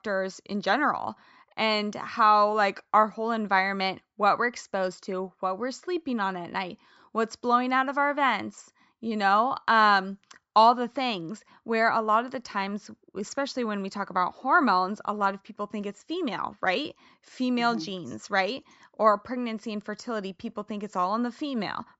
in general and how, like, our whole environment, what we're exposed to, what we're sleeping on at night, what's blowing out of our vents, you know, um, all the things where a lot of the times, especially when we talk about hormones, a lot of people think it's female, right? Female mm-hmm. genes, right? Or pregnancy and fertility, people think it's all in the female.